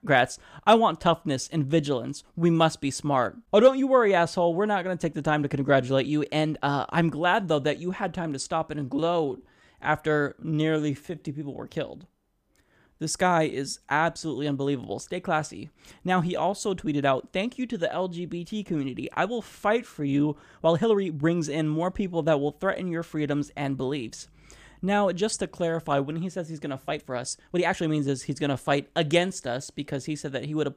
I want toughness and vigilance. We must be smart. Oh, don't you worry, asshole. We're not going to take the time to congratulate you. And uh, I'm glad, though, that you had time to stop and gloat after nearly 50 people were killed. This guy is absolutely unbelievable. Stay classy. Now, he also tweeted out, Thank you to the LGBT community. I will fight for you while Hillary brings in more people that will threaten your freedoms and beliefs. Now, just to clarify, when he says he's going to fight for us, what he actually means is he's going to fight against us because he said that he would